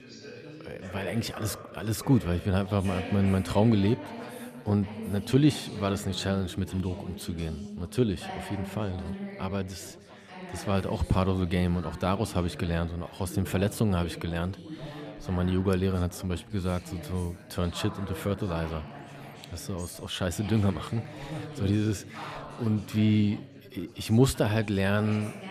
weil eigentlich alles, alles gut, weil ich bin einfach mein, mein Traum gelebt. Und natürlich war das eine Challenge, mit dem Druck umzugehen. Natürlich, auf jeden Fall. So. Aber das, das war halt auch part of the game. Und auch daraus habe ich gelernt. Und auch aus den Verletzungen habe ich gelernt. So meine Yoga-Lehrerin hat zum Beispiel gesagt, so, so, turn shit into fertilizer. das du so aus, aus scheiße Dünger machen. Ja, so dieses. Und wie, ich musste halt lernen,